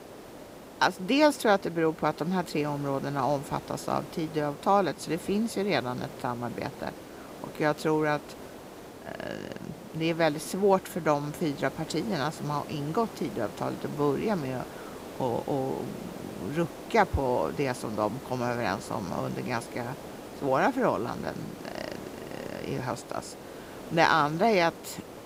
Alltså dels tror jag att det beror på att de här tre områdena omfattas av Tidöavtalet. Så det finns ju redan ett samarbete. Och jag tror att eh, det är väldigt svårt för de fyra partierna som har ingått Tidöavtalet att börja med. Och, och rucka på det som de kommer överens om under ganska svåra förhållanden i höstas. Det andra är att